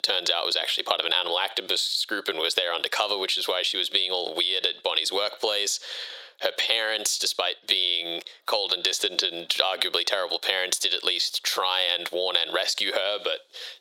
turns out was actually part of an animal activists group and was there undercover, which is why she was being all weird at Bonnie's workplace. Her parents, despite being cold and distant and arguably terrible parents, did at least try and warn and rescue her, but